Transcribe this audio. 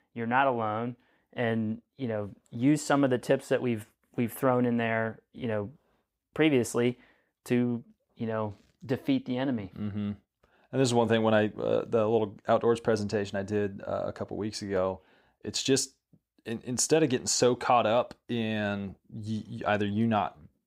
you're not alone and you know use some of the tips that we've we've thrown in there you know previously to you know defeat the enemy mm-hmm. and this is one thing when i uh, the little outdoors presentation i did uh, a couple weeks ago it's just instead of getting so caught up in y- either you not